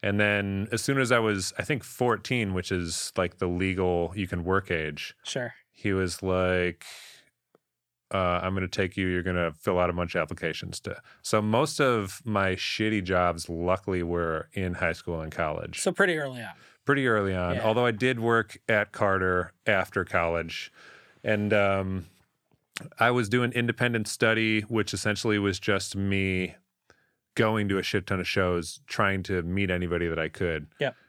and then as soon as I was, I think fourteen, which is like the legal you can work age. Sure. He was like, uh, "I'm going to take you. You're going to fill out a bunch of applications." To so most of my shitty jobs, luckily, were in high school and college. So pretty early on. Pretty early on. Yeah. Although I did work at Carter after college, and um, I was doing independent study, which essentially was just me going to a shit ton of shows trying to meet anybody that i could yeah